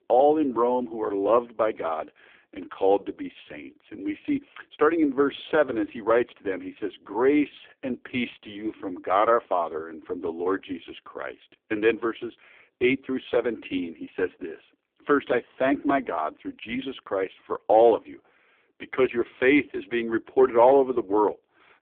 all in Rome who are loved by God and called to be saints. And we see, starting in verse 7, as he writes to them, he says, Grace and peace to you from God our Father and from the Lord Jesus Christ. And then verses 8 through 17, he says this. First, I thank my God through Jesus Christ for all of you, because your faith is being reported all over the world.